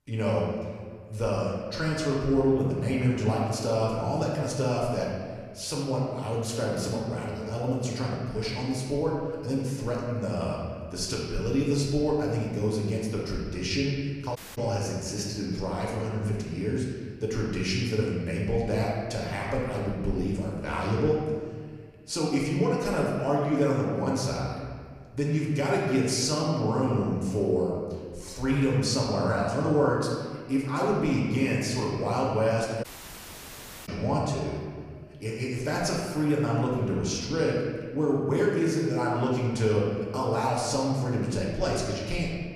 You know, the transfer portal and the name, image, likeness stuff, and all that kind of stuff—that somewhat well, I would describe as somewhat radical elements—are trying to push on the sport. I think threaten the the stability of the sport. I think it goes against the tradition college football has existed and thrived for 150 years. The traditions that have enabled that to happen, I would believe, are valuable. So, if you want to kind of argue that on the one side, then you've got to give some room for freedom somewhere else. In other words. If I would be against sort of Wild West, everybody you want to. If that's a freedom I'm looking to restrict, where where is it that I'm looking to allow some freedom to take place? Because you can't